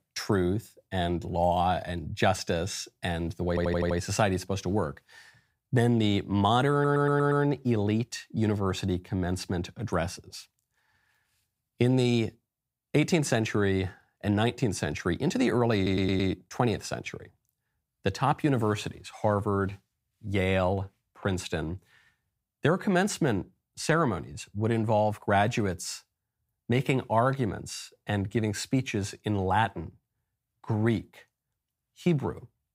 truth and law and justice and the way society is supposed to work than the modern elite university commencement addresses. in the 18th century, and 19th century into the early 20th century the top universities harvard yale princeton their commencement ceremonies would involve graduates making arguments and giving speeches in latin greek hebrew